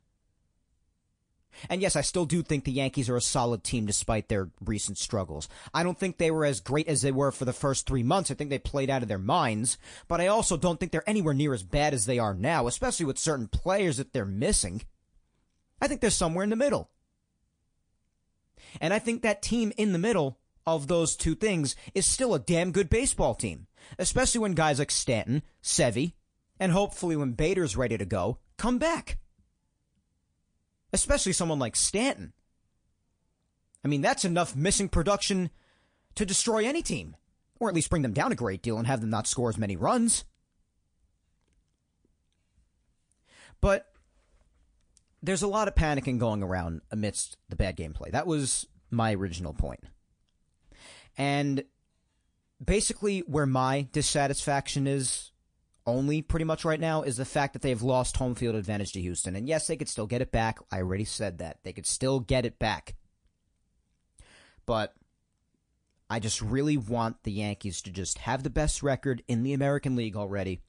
And yes, I still do think the Yankees are a solid team despite their recent struggles. I don't think they were as great as they were for the first three months. I think they played out of their minds. But I also don't think they're anywhere near as bad as they are now, especially with certain players that they're missing. I think they're somewhere in the middle. And I think that team in the middle of those two things is still a damn good baseball team, especially when guys like Stanton, Sevy, and hopefully when Bader's ready to go, come back. Especially someone like Stanton. I mean, that's enough missing production to destroy any team or at least bring them down a great deal and have them not score as many runs. But there's a lot of panicking going around amidst the bad gameplay. That was my original point. And basically, where my dissatisfaction is, only pretty much right now, is the fact that they've lost home field advantage to Houston. And yes, they could still get it back. I already said that. They could still get it back. But I just really want the Yankees to just have the best record in the American League already.